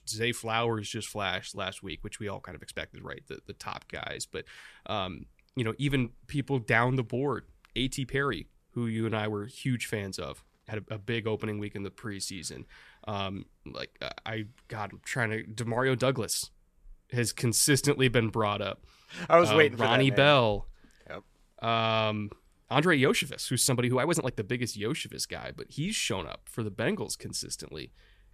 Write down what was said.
Zay Flowers just flashed last week which we all kind of expected right the, the top guys but um you know even people down the board AT Perry who you and I were huge fans of had a, a big opening week in the preseason um like i got trying to DeMario Douglas has consistently been brought up i was uh, waiting Ronnie for Ronnie Bell yep um andre Yoshevis, who's somebody who i wasn't like the biggest Yoshevis guy but he's shown up for the bengals consistently